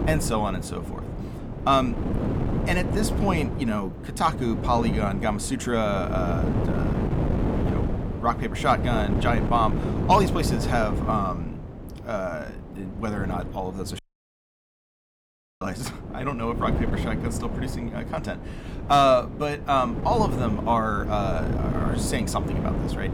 and so on and so forth." Um, and at this point, you know, Kotaku, Polygon, uh, uh, you know, Rock Paper Shotgun, Giant Bomb, all these places have. Um, uh, whether or not all of those are realized I don't know if Rock Paper Shotgun's is still producing uh, content. Uh, but, um, all of them are, uh, are saying something about this.